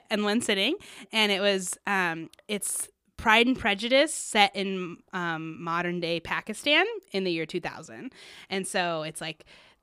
in one sitting, and it was um, it's Pride and Prejudice set in um, modern day Pakistan in the year two thousand. And so it's like